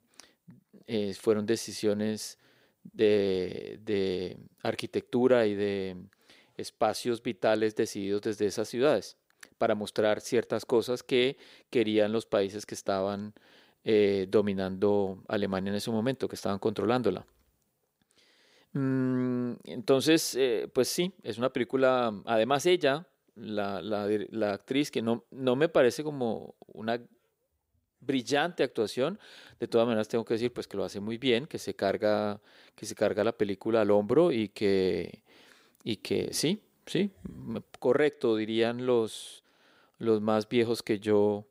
eh, fueron decisiones de, de arquitectura y de espacios vitales decididos desde esas ciudades para mostrar ciertas cosas que querían los países que estaban eh, dominando Alemania en ese momento que estaban controlándola entonces eh, pues sí es una película además ella la, la, la actriz que no, no me parece como una brillante actuación de todas maneras tengo que decir pues que lo hace muy bien que se carga que se carga la película al hombro y que y que sí sí correcto dirían los los más viejos que yo